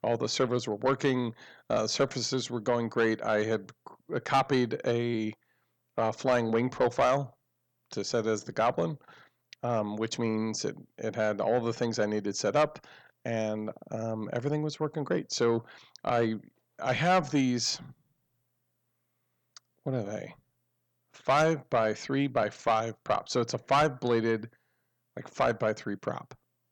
All the servers were working, uh, surfaces were going great. I had copied a uh, flying wing profile to set as the Goblin, um, which means it, it had all the things I needed set up, and um, everything was working great. So I I have these. What are they? Five by three by five prop. So it's a five-bladed, like five by three prop.